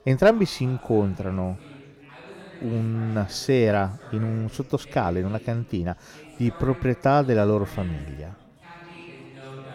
Entrambi si incontrano una sera in un sottoscale in una cantina di proprietà della loro famiglia